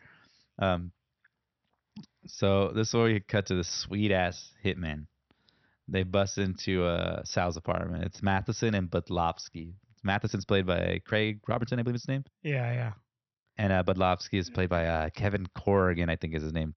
Um, so this is where cut to the sweet-ass hitman. They bust into uh, Sal's apartment. It's Matheson and Butlowski. Matheson's played by Craig Robertson, I believe his name. Yeah, yeah. And uh Bud Lofsky is played by uh, Kevin Corrigan, I think is his name.